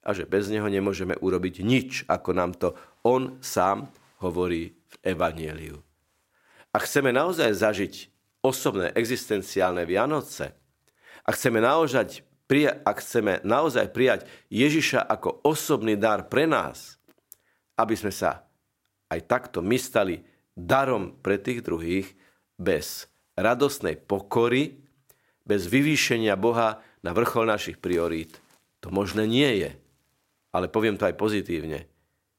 a že bez neho nemôžeme urobiť nič, ako nám to on sám hovorí v Evangeliu. A chceme naozaj zažiť osobné existenciálne Vianoce a chceme naozaj ak chceme naozaj prijať Ježiša ako osobný dar pre nás, aby sme sa aj takto my stali darom pre tých druhých bez radosnej pokory, bez vyvýšenia Boha na vrchol našich priorít. To možné nie je, ale poviem to aj pozitívne.